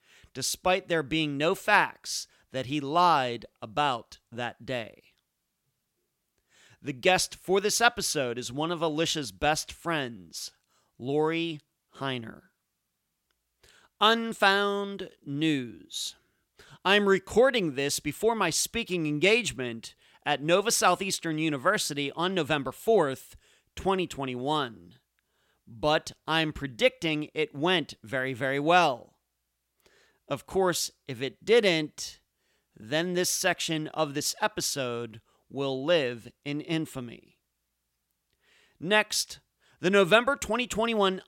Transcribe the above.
despite there being no facts that he lied about that day. The guest for this episode is one of Alicia's best friends, Lori Heiner. Unfound news. I'm recording this before my speaking engagement at Nova Southeastern University on November 4th, 2021, but I'm predicting it went very, very well. Of course, if it didn't, then this section of this episode will live in infamy. Next, the November 2021